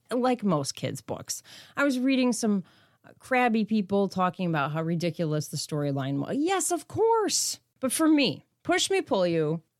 like most kids' books. I was reading some crabby people talking about how ridiculous the storyline was. Yes, of course. but for me, push me pull you,